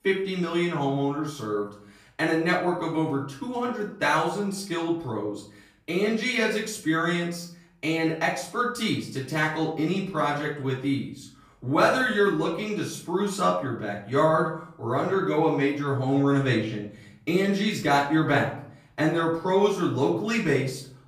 million homeowners served and a network of over 200,000 skilled pros, Angie has experience and expertise to tackle any project with ease. Whether you're looking to spruce up your backyard or undergo a major home renovation, Angie's got your back. And their pros are locally based,